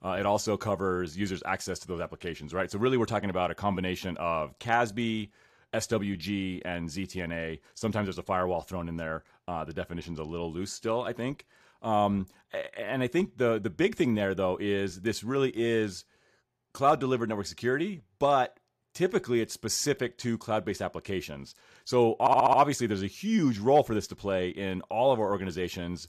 Uh, it also covers users' access to those applications, right? So, really, we're talking about a combination of Casb, SWG, and ZTNA. Sometimes there's a firewall thrown in there. Uh, the definition's a little loose, still, I think. Um, and I think the the big thing there, though, is this really is cloud-delivered network security, but typically it's specific to cloud-based applications. so obviously there's a huge role for this to play in all of our organizations